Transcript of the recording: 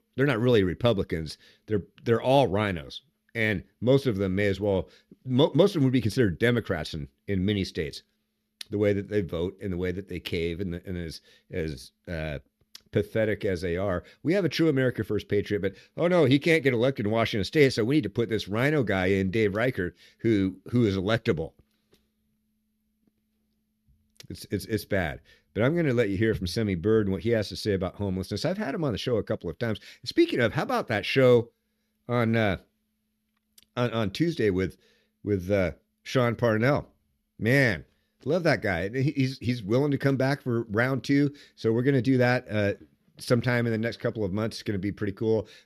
They're not really Republicans. they're they're all rhinos. and most of them may as well mo- most of them would be considered Democrats in, in many states, the way that they vote and the way that they cave and, the, and as as uh, pathetic as they are. We have a true America first patriot, but oh no, he can't get elected in Washington State, so we need to put this rhino guy in Dave Riker who who is electable. it''s It's, it's bad. But I'm going to let you hear from Semi Bird and what he has to say about homelessness. I've had him on the show a couple of times. And speaking of, how about that show on uh, on on Tuesday with with uh, Sean Parnell? Man, love that guy. He's he's willing to come back for round two, so we're going to do that uh, sometime in the next couple of months. It's going to be pretty cool.